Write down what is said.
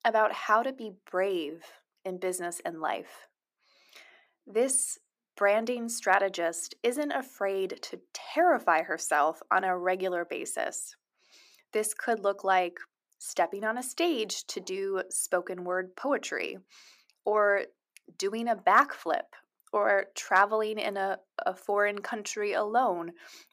about how to be brave in business and life. This branding strategist isn't afraid to terrify herself on a regular basis. This could look like stepping on a stage to do spoken word poetry or doing a backflip. Or traveling in a, a foreign country alone,